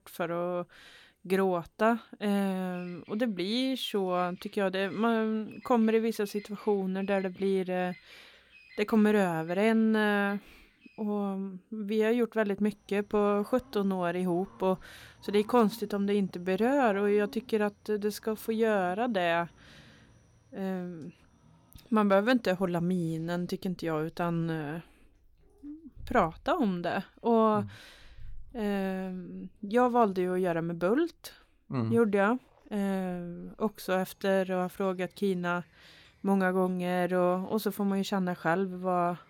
för att gråta eh, och det blir så, tycker jag, det, man kommer i vissa situationer där det blir eh, det kommer över en eh, och vi har gjort väldigt mycket på 17 år ihop och så det är konstigt om det inte berör och jag tycker att det ska få göra det Um, man behöver inte hålla minen tycker inte jag utan uh, prata om det. Och mm. um, jag valde ju att göra med Bult, mm. gjorde jag. Um, också efter att ha frågat Kina många gånger och, och så får man ju känna själv vad,